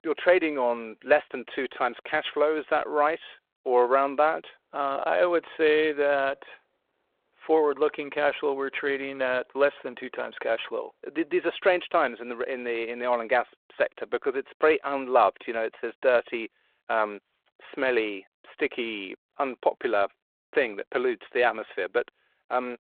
you're trading on less than two times cash flow. Is that right or around that? Uh, I would say that forward-looking cash flow we're trading at less than two times cash flow. These are strange times in the in the in the oil and gas sector because it's pretty unloved. You know, it's this dirty. Um, smelly, sticky, unpopular thing that pollutes the atmosphere. But um,